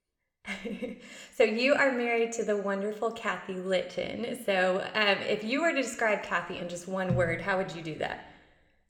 so you are married to the wonderful Kathy Litton. So um, if you were to describe Kathy in just one word, how would you do that?